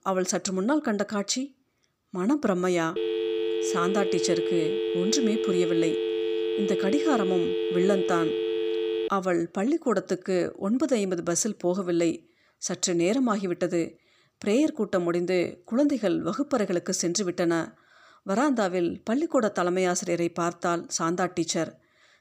அவள் சற்று முன்னால் கண்ட காட்சி மனப்பிரம்மையா சாந்தா டீச்சருக்கு ஒன்றுமே புரியவில்லை இந்த கடிகாரமும் வில்லந்தான் அவள் பள்ளிக்கூடத்துக்கு ஒன்பது ஐம்பது பஸ்ஸில் போகவில்லை சற்று நேரமாகிவிட்டது பிரேயர் கூட்டம் முடிந்து குழந்தைகள் வகுப்பறைகளுக்கு சென்று விட்டன வராந்தாவில் பள்ளிக்கூட தலைமை ஆசிரியரை பார்த்தால் சாந்தா டீச்சர்